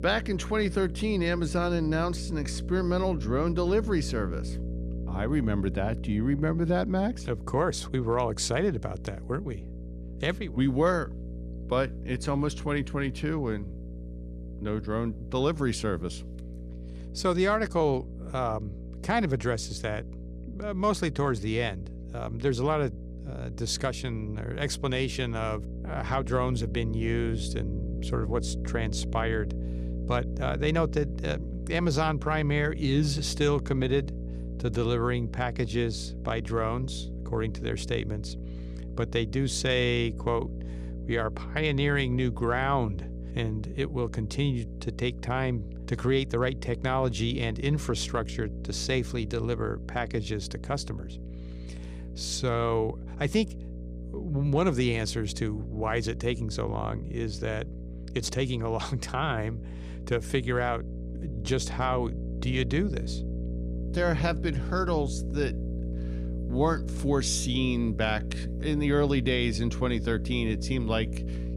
Back in 2013, Amazon announced an experimental drone delivery service. I remember that. Do you remember that, Max? Of course. We were all excited about that, weren't we? Everyone. We were. But it's almost 2022, and no drone delivery service. So the article um, kind of addresses that mostly towards the end um, there's a lot of uh, discussion or explanation of uh, how drones have been used and sort of what's transpired but uh, they note that uh, amazon prime air is still committed to delivering packages by drones according to their statements but they do say quote we are pioneering new ground and it will continue to take time to create the right technology and infrastructure to safely deliver packages to customers so i think one of the answers to why is it taking so long is that it's taking a long time to figure out just how do you do this there have been hurdles that weren't foreseen back in the early days in 2013 it seemed like